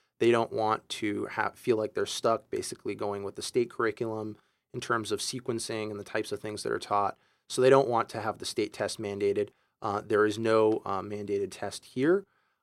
They don't want to have, feel like they're stuck basically going with the state curriculum in terms of sequencing and the types of things that are taught. So they don't want to have the state test mandated. Uh, there is no uh, mandated test here.